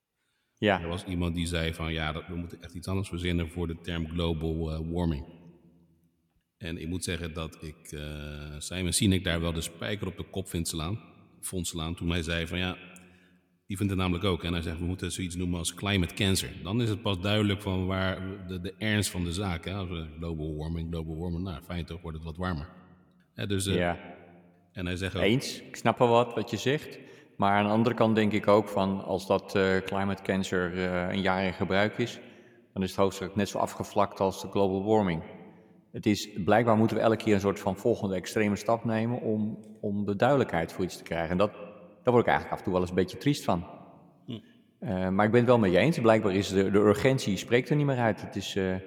Ja. Er was iemand die zei van ja, we moeten echt iets anders verzinnen voor de term Global uh, Warming. En ik moet zeggen dat ik uh, Simon Sinek daar wel de spijker op de kop vind slaan, aan, toen hij zei van ja. Die vindt het namelijk ook. En hij zegt, we moeten zoiets noemen als climate cancer. Dan is het pas duidelijk van waar de, de ernst van de zaak is. Global warming, global warming. Nou, fijn toch, wordt het wat warmer. Hè, dus, uh, ja. En hij zegt ook, Eens, ik snap wel wat, wat je zegt. Maar aan de andere kant denk ik ook van, als dat uh, climate cancer uh, een jaar in gebruik is, dan is het hoofdstuk net zo afgevlakt als de global warming. Het is, blijkbaar moeten we elke keer een soort van volgende extreme stap nemen om, om de duidelijkheid voor iets te krijgen. En dat daar word ik eigenlijk af en toe wel eens een beetje triest van. Hm. Uh, maar ik ben het wel met je eens. Blijkbaar is de, de urgentie, spreekt er niet meer uit. Het is uh,